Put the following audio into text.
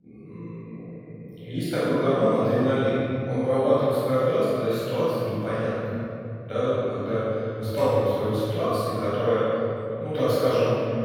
Есть такой гормон, адреналин, он вырабатывается каждый раз, когда ситуация непонятная. Да, когда мы сталкиваемся с какой-то ситуацией, которая, ну так скажем,